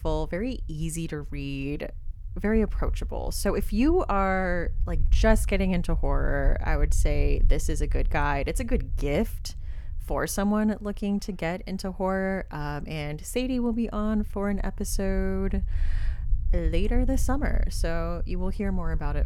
very easy to read very approachable so if you are like just getting into horror i would say this is a good guide it's a good gift for someone looking to get into horror um, and sadie will be on for an episode later this summer so you will hear more about